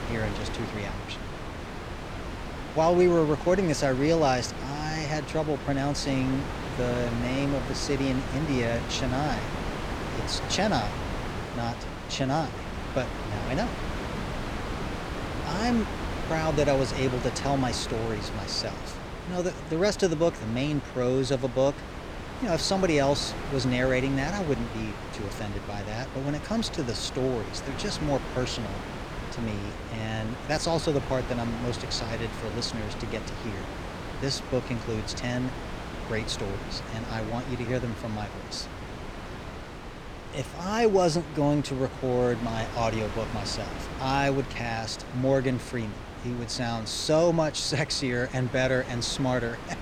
here in just two three hours while we were recording this i realized i had trouble pronouncing the name of the city in india chennai it's chennai not chennai but now i know i'm proud that i was able to tell my stories myself you know the, the rest of the book the main prose of a book you know, if somebody else was narrating that, I wouldn't be too offended by that. But when it comes to the stories, they're just more personal to me. And that's also the part that I'm most excited for listeners to get to hear. This book includes 10 great stories, and I want you to hear them from my voice. If I wasn't going to record my audiobook myself, I would cast Morgan Freeman. He would sound so much sexier and better and smarter